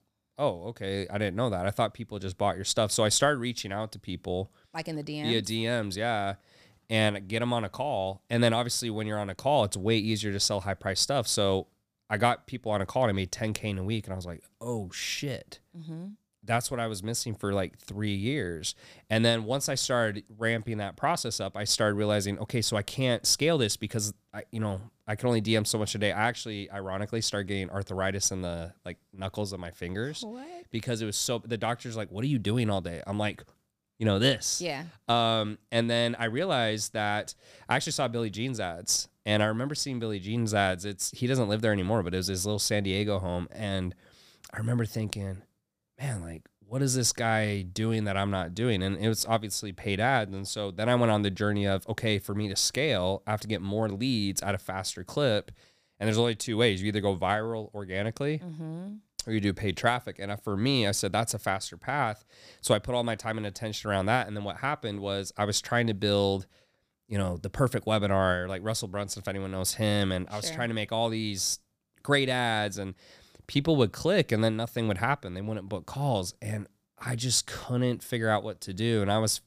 Oh, okay. I didn't know that. I thought people just bought your stuff. So I started reaching out to people. Like in the DMs. DMs yeah. And get them on a call. And then obviously when you're on a call, it's way easier to sell high price stuff. So I got people on a call and I made 10K in a week and I was like, oh shit. Mm-hmm. That's what I was missing for like three years, and then once I started ramping that process up, I started realizing, okay, so I can't scale this because, I, you know, I can only DM so much a day. I actually, ironically, start getting arthritis in the like knuckles of my fingers what? because it was so. The doctors like, "What are you doing all day?" I'm like, "You know this, yeah." Um, and then I realized that I actually saw Billy Jean's ads, and I remember seeing Billy Jean's ads. It's he doesn't live there anymore, but it was his little San Diego home, and I remember thinking. Man, like, what is this guy doing that I'm not doing? And it was obviously paid ads. And so then I went on the journey of, okay, for me to scale, I have to get more leads at a faster clip. And there's only two ways. You either go viral organically mm-hmm. or you do paid traffic. And for me, I said that's a faster path. So I put all my time and attention around that. And then what happened was I was trying to build, you know, the perfect webinar, like Russell Brunson, if anyone knows him. And sure. I was trying to make all these great ads and People would click and then nothing would happen. They wouldn't book calls. And I just couldn't figure out what to do. And I was